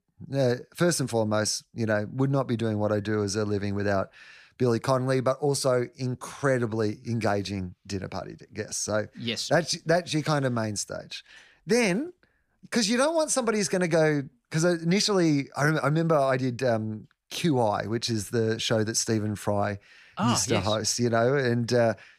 uh, first and foremost, you know, would not be doing what I do as a living without Billy Connolly, but also incredibly engaging dinner party guests. So, yes. That's, that's your kind of main stage. Then, because you don't want somebody who's going to go. Because initially, I remember I did um, QI, which is the show that Stephen Fry oh, used yes. to host, you know, and. Uh,